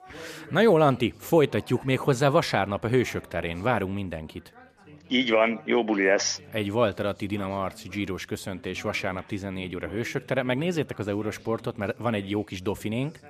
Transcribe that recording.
Na jó, Lanti, folytatjuk még hozzá vasárnap a Hősök terén. Várunk mindenkit. Így van, jó buli lesz. Egy Walter Atti Marci, köszöntés vasárnap 14 óra Hősök tere. Megnézzétek az Eurosportot, mert van egy jó kis dofinénk